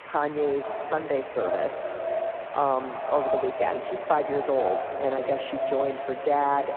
Kanye's Sunday service um, over the weekend. She's five years old, and I guess she joined her dad